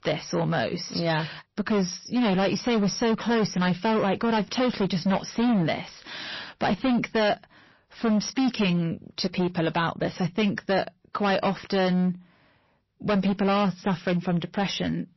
this almost? Yeah. Because, you know, like you say, we're so close and I felt like, God, I've totally just not seen this. But I think that from speaking to people about this, I think that quite often when people are suffering from depression,